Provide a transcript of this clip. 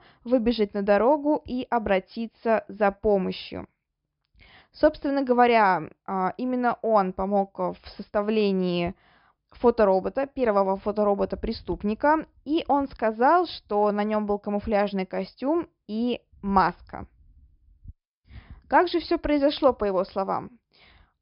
выбежать на дорогу и обратиться за помощью. Собственно говоря, именно он помог в составлении фоторобота, первого фоторобота-преступника, и он сказал, что на нем был камуфляжный костюм и маска. Как же все произошло, по его словам?